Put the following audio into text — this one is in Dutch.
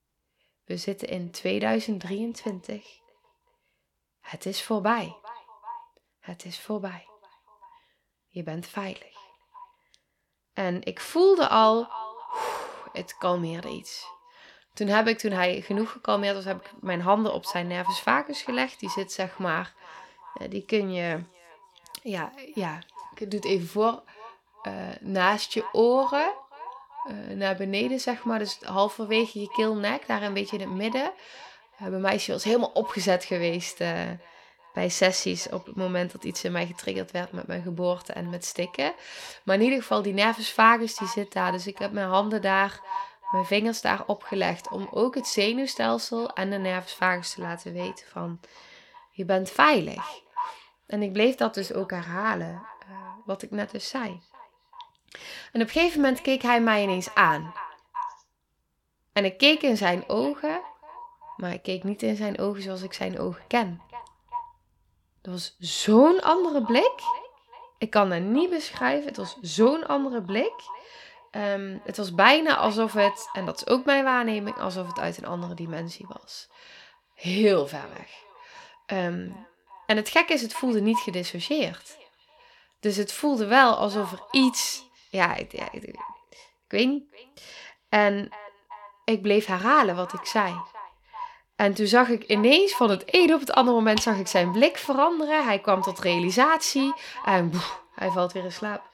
we zitten in 2023. Het is voorbij, het is voorbij. Je bent veilig. En ik voelde al, oef, het kalmeerde iets. Toen heb ik, toen hij genoeg gekalmeerd was, heb ik mijn handen op zijn nervus facus gelegd. Die zit zeg maar, die kun je, ja, ja ik doe het even voor. Uh, naast je oren, uh, naar beneden zeg maar, dus halverwege je keelnek, daar een beetje in het midden. Uh, bij mij is hij helemaal opgezet geweest. Uh, bij sessies, op het moment dat iets in mij getriggerd werd met mijn geboorte en met stikken. Maar in ieder geval, die nervus vagus die zit daar. Dus ik heb mijn handen daar, mijn vingers daar opgelegd. om ook het zenuwstelsel en de nervus vagus te laten weten: van je bent veilig. En ik bleef dat dus ook herhalen, uh, wat ik net dus zei. En op een gegeven moment keek hij mij ineens aan. En ik keek in zijn ogen, maar ik keek niet in zijn ogen zoals ik zijn ogen ken. Het was zo'n andere blik. Ik kan het niet beschrijven. Het was zo'n andere blik. Um, het was bijna alsof het, en dat is ook mijn waarneming, alsof het uit een andere dimensie was. Heel ver weg. Um, en het gekke is, het voelde niet gedissociëerd. Dus het voelde wel alsof er iets. Ja, ik, ik, ik, ik weet niet. En ik bleef herhalen wat ik zei. En toen zag ik ineens van het ene Op het andere moment zag ik zijn blik veranderen. Hij kwam tot realisatie. En boe, hij valt weer in slaap.